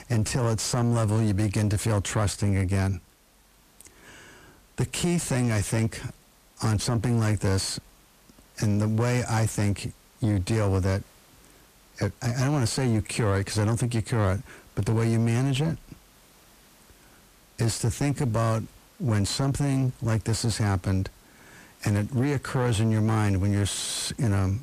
until at some level you begin to feel trusting again. The key thing I think on something like this and the way I think you deal with it, it I, I don't want to say you cure it because I don't think you cure it, but the way you manage it is to think about. When something like this has happened and it reoccurs in your mind, when you're, in a,